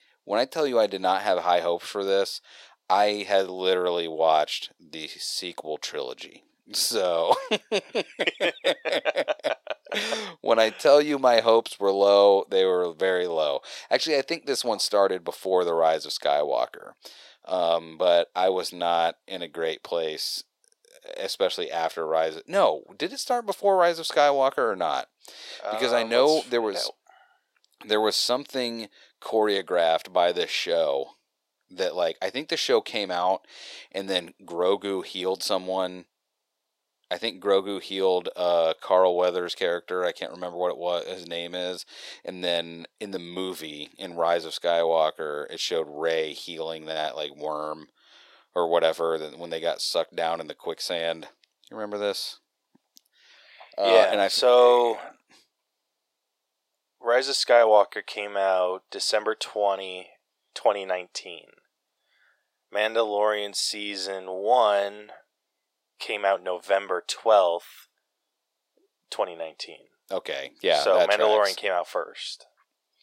when I tell you I did not have high hopes for this I had literally watched the sequel trilogy so when I tell you my hopes were low they were very low actually I think this one started before the Rise of Skywalker um but I was not in a great place especially after Rise of, no did it start before Rise of Skywalker or not because um, i know there was know. there was something choreographed by the show that like i think the show came out and then grogu healed someone i think grogu healed uh carl weathers character i can't remember what it was his name is and then in the movie in rise of skywalker it showed ray healing that like worm or whatever that, when they got sucked down in the quicksand you remember this yeah uh, and i so rise of skywalker came out december 20 2019 mandalorian season one came out november 12th 2019 okay yeah so that mandalorian tracks. came out first